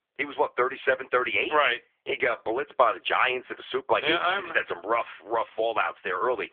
He was what, 37, 38? Right. He got blitzed by the Giants at the super Bowl. he yeah, just had some rough, rough fallouts there early.